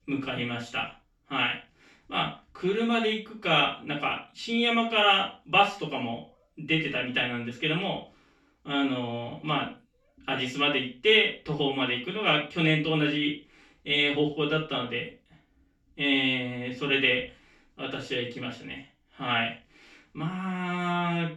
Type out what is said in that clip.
向かいました、はいまあ、車で行くかなんか新山からバスとかも出てたみたいなんですけどもあのー、まあアジスまで行って徒歩まで行くのが去年と同じ。方法だったので、それで私は行きましたね。まあ、